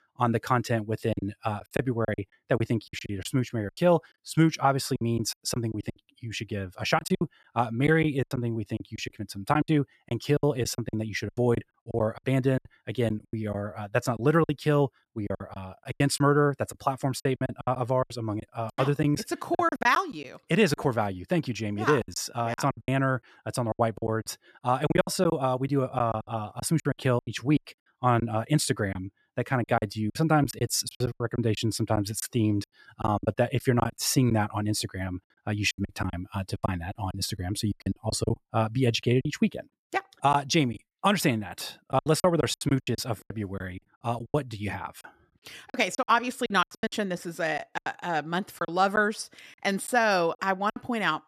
On the content within uh, February that we think you should either smooch, marry, or kill. Smooch obviously means something we think you should give a shot to. Uh, marry is something we think you should commit some time to, and kill is something that you should avoid or abandon. Again, we are—that's uh, not literally kill. We are uh, against murder. That's a platform statement uh, of ours, among uh, yeah, other things. It's a core uh, value. It is a core value. Thank you, Jamie. Yeah, it is. Uh, yeah. It's on a banner. It's on our whiteboards, uh, and we also uh, we do a, a, a smooch, marry, kill each week on uh, Instagram. That kind of guides you. Sometimes it's specific recommendations. Sometimes it's themed. Um, but that, if you're not seeing that on Instagram, uh, you should make time uh, to find that on Instagram so you can also uh, be educated each weekend. Yeah, uh, Jamie, understanding that. Uh, let's start with our smooches of February. Uh, what do you have? Okay, so obviously Knox mentioned this is a a, a month for lovers, and so I want to point out